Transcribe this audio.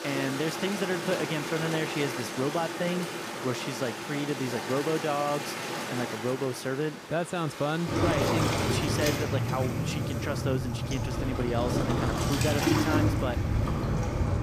And there's things that are th- again thrown in there. She has this robot thing where she's like created these like robo dogs and like a robo servant. That sounds fun. Right. And and she says that like how she can trust those and she can't trust anybody else. And they kind of prove that a few times. But